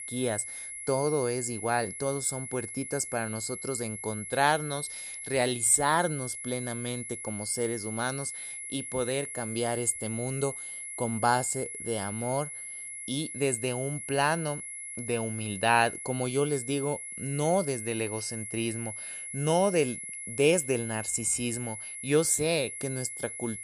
Todo es igual, todos son puertitas para nosotros de encontrarnos, realizarnos plenamente como seres humanos y poder cambiar este mundo con base de amor y desde un plano de humildad. Como yo les digo, no desde el egocentrismo, no del, desde el narcisismo. Yo sé que nuestra